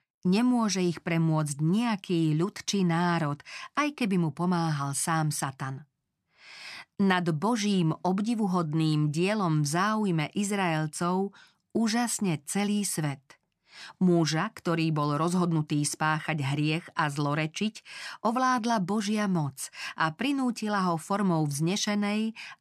Nemôže ich premôcť nejaký ľudčí národ, aj keby mu pomáhal sám Satan. Nad Božím obdivuhodným dielom v záujme Izraelcov úžasne celý svet. Múža, ktorý bol rozhodnutý spáchať hriech a zlorečiť, ovládla Božia moc a prinútila ho formou vznešenej